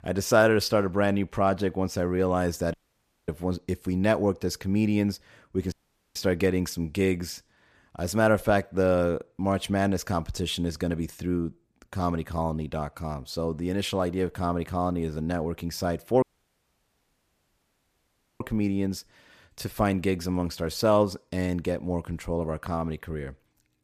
I decided to start a brand new project once I realized that if if we networked as comedians, we can start getting some gigs. As a matter of fact, the March Madness competition is gonna be through comedycolony.com. So the initial idea of Comedy Colony is a networking site for comedians to find gigs amongst ourselves and get more control of our comedy career